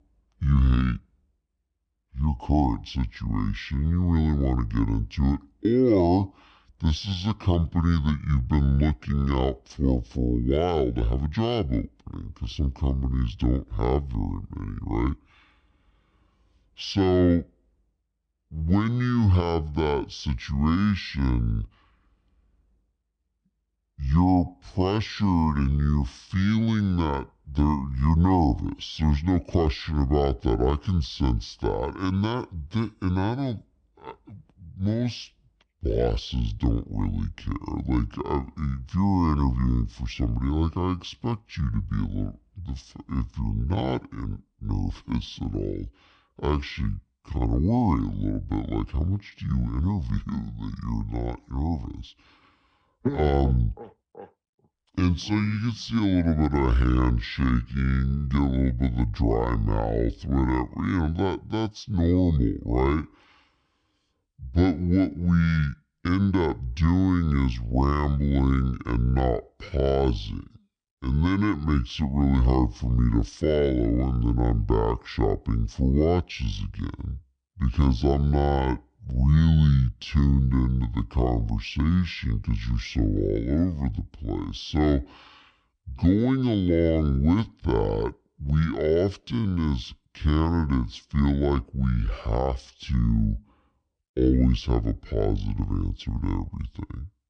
you hate your current situation. you really want to get into it, or this is a company that you've been looking out for for a while to have a job opening because some companies don't have very many, right? So when you have that situation, you're pressured and you're feeling that you're nervous. There's no question about that. I can sense that. And that, th- and I don't, I, most bosses don't really care. Like I, if you're interviewing for somebody, like I expect you to be a little, if you're not in, nervous at all, I actually kind of worry a little bit, like how much do you interview that you're not nervous? Um, and so you can see a little bit of handshaking, get a little bit of the dry mouth, whatever, you know, that that's normal, right. But what we end up doing is rambling and not pausing. And then it makes it really hard for me to follow. And then I'm back shopping for watches again because I'm not really tuned into the conversation because you're so all over the place. So, going along with that, we often as candidates feel like we have to always have a positive answer to everything.